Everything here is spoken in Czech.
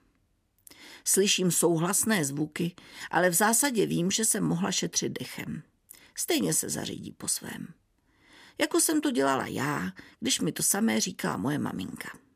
Slyším souhlasné zvuky, ale v zásadě vím, že jsem mohla šetřit dechem stejně se zařídí po svém. Jako jsem to dělala já, když mi to samé říká moje maminka.